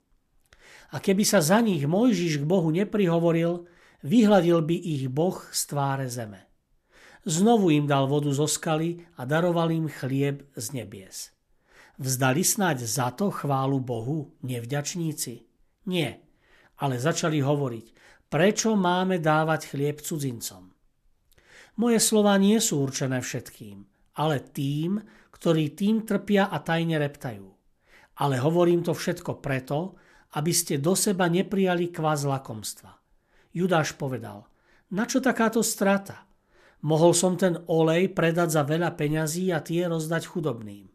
A keby sa za nich Mojžiš k Bohu neprihovoril, vyhľadil by ich Boh z tváre zeme. Znovu im dal vodu zo skaly a daroval im chlieb z nebies. Vzdali snáď za to chválu Bohu nevďačníci? Nie, ale začali hovoriť, prečo máme dávať chlieb cudzincom. Moje slova nie sú určené všetkým, ale tým, ktorí tým trpia a tajne reptajú. Ale hovorím to všetko preto, aby ste do seba neprijali kváz lakomstva. Judáš povedal, načo takáto strata? Mohol som ten olej predať za veľa peňazí a tie rozdať chudobným.